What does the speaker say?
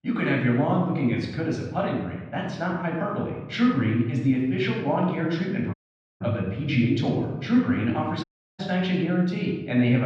you can have your lawn looking as good as a putting green. That's not hyperbole. True Green is the official lawn care treatment provider of the PGA Tour. True green offers satisfaction guarantee, and they have